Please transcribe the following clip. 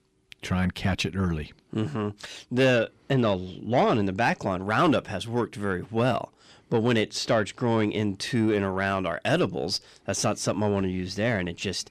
try and catch it early. Mm-hmm. The in the lawn in the back lawn, Roundup has worked very well, but when it starts growing into and around our edibles, that's not something I want to use there. And it just